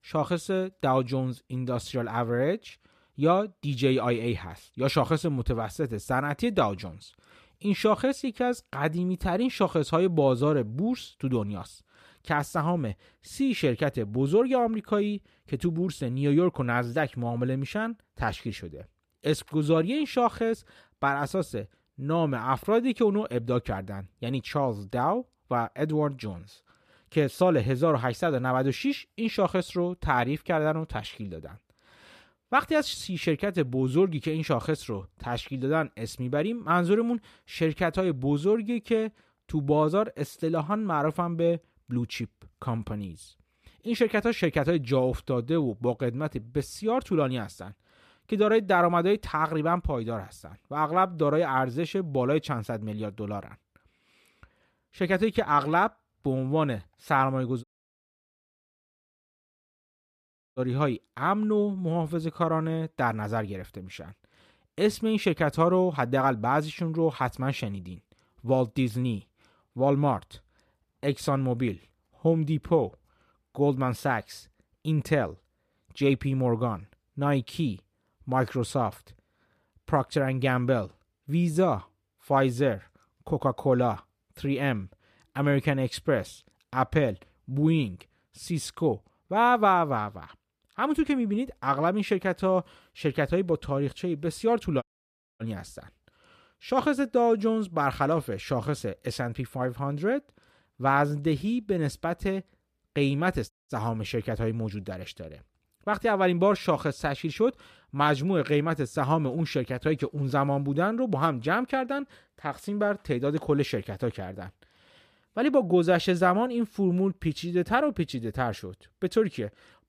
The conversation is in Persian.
شاخص داو جونز اینداستریال اوریج یا دی جی آی ای هست یا شاخص متوسط صنعتی داو جونز این شاخص یکی از قدیمی ترین شاخص های بازار بورس تو دنیاست که از سهام سی شرکت بزرگ آمریکایی که تو بورس نیویورک و نزدک معامله میشن تشکیل شده اسمگذاری این شاخص بر اساس نام افرادی که اونو ابداع کردن یعنی چارلز داو و ادوارد جونز که سال 1896 این شاخص رو تعریف کردن و تشکیل دادن وقتی از سی شرکت بزرگی که این شاخص رو تشکیل دادن اسم بریم منظورمون شرکت های بزرگی که تو بازار اصطلاحا معرفن به بلو چیپ کامپانیز این شرکت ها شرکت های جا افتاده و با قدمت بسیار طولانی هستند که دارای درآمدهای تقریبا پایدار هستند و اغلب دارای ارزش بالای چند صد میلیارد دلارن شرکت که اغلب به عنوان سرمایه گذاری های امن و محافظه کارانه در نظر گرفته میشن اسم این شرکت ها رو حداقل بعضیشون رو حتما شنیدین والت دیزنی والمارت اکسان موبیل هوم دیپو گلدمن ساکس اینتل جی پی مورگان نایکی مایکروسافت پراکتر اند گامبل ویزا فایزر کوکاکولا 3M امریکن اکسپرس اپل بوینگ سیسکو و و و و, و. همونطور که میبینید اغلب این شرکت ها شرکت با تاریخچه بسیار طولانی هستند. شاخص دا جونز برخلاف شاخص S&P 500 و از دهی به نسبت قیمت سهام شرکت های موجود درش داره. وقتی اولین بار شاخص تشکیل شد مجموع قیمت سهام اون شرکت هایی که اون زمان بودن رو با هم جمع کردن تقسیم بر تعداد کل شرکت ها کردن. ولی با گذشت زمان این فرمول پیچیده تر و پیچیده تر شد به طوری که